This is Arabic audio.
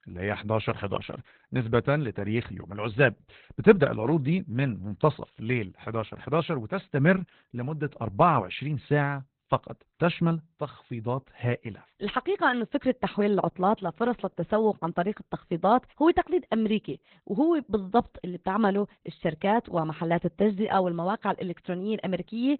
11 اللي هي 11-11 نسبة لتاريخ يوم العزاب بتبدأ العروض دي من منتصف ليل 11-11 وتستمر لمدة 24 ساعة فقط تشمل تخفيضات هائلة الحقيقة أن فكرة تحويل العطلات لفرص للتسوق عن طريق التخفيضات هو تقليد أمريكي وهو بالضبط اللي بتعمله الشركات ومحلات التجزئة والمواقع الإلكترونية الأمريكية